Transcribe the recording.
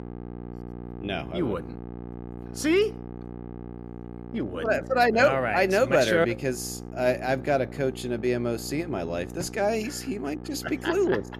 No, you I wouldn't. wouldn't. No. See. You would. But, but I know. Right, I know so better sure. because I have got a coach in a BMOC in my life. This guy he's, he might just be